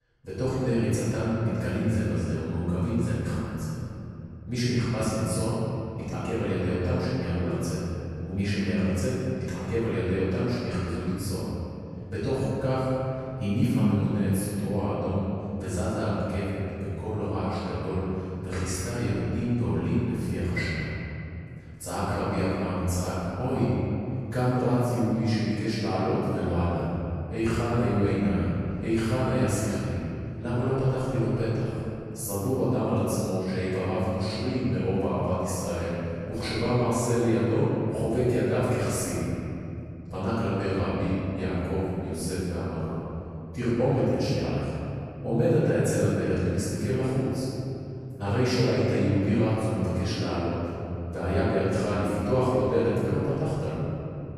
ותוך כדי ריצתם, נתקלים זה בזה, ומעוכבים זה מחמת זה. מי שנחפז לנסוע, נתעכב על ידי אותם שמיהרו לצאת. ומי שמהר לצאת, נתעכב על ידי אותם שנחפזו לנסוע. בתוך כך הניף הממונה את סודרו האדום, וזזה הרכבת בקול רעש גדול, וכיסתה יורדים ועולים בפיח השנה. צעק רבי אברהם יצחק, אוי, כאן רץ יהודי שביקש לעלות ולא עלה. היכן היו עיניי? היכן היה שכלי? למה לא פתחתי לו פתח? סבור אדם על עצמו שאיבריו נושרים מרוב אהבת ישראל, וכשבא מעשה לידו, חובק ידיו ככסיל. פנה כלפי רבי יעקב יוסף ואמר לו, תרעומת יש לי עליך, עומד אתה אצל הדלת ומסתכל לחוץ. הרי שראית יהודי רץ ומבקש לעלות, והיה בידך לפתוח לו דלת ולא פתחת לו.